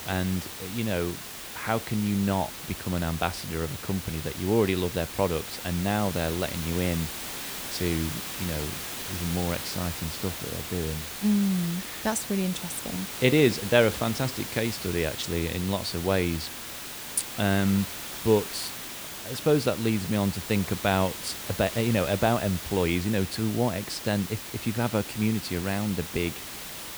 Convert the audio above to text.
and you know how can you not become an ambassador of a company that you already love their products and now they're letting you in to you know even more exciting stuff that they're doing? Mm, that's really interesting. It is. They're a fantastic case study, actually, in lots of ways. Um, but I suppose that leads me on to think about, about you know about employees. You know, to what extent, if if you have a community around a big